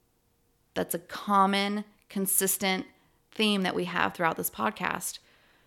that's a common, consistent, Theme that we have throughout this podcast.